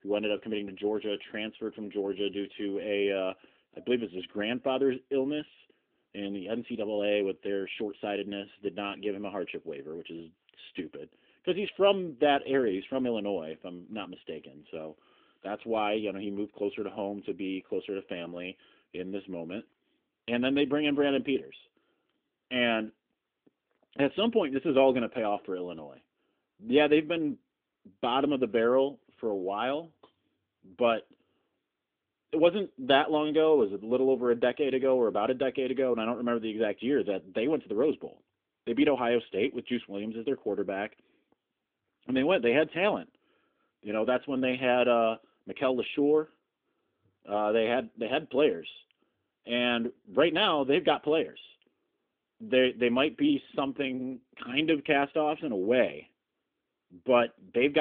ended up committing to georgia transferred from georgia due to a uh, i believe it was his grandfather's illness and the ncaa with their short-sightedness did not give him a hardship waiver which is stupid because he's from that area he's from illinois if i'm not mistaken so that's why you know he moved closer to home to be closer to family in this moment and then they bring in brandon peters and at some point this is all going to pay off for illinois yeah they've been bottom of the barrel for a while but it wasn't that long ago it was a little over a decade ago or about a decade ago and i don't remember the exact year that they went to the rose bowl they beat ohio state with juice williams as their quarterback and they went they had talent you know that's when they had uh mikel LaShore. uh they had they had players and right now they've got players they they might be something kind of castoffs in a way but they've